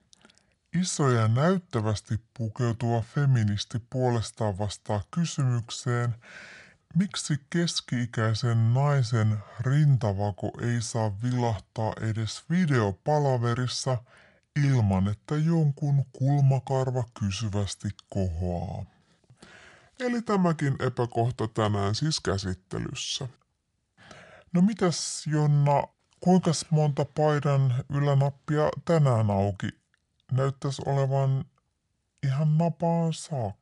Iso ja näyttävästi pukeutuva feministi puolestaan vastaa kysymykseen, miksi keski-ikäisen naisen rintavako ei saa vilahtaa edes videopalaverissa ilman, että jonkun kulmakarva kysyvästi kohoaa. Eli tämäkin epäkohta tänään siis käsittelyssä. No mitäs Jonna, kuinka monta paidan ylänappia tänään auki Näyttäisi olevan ihan napaan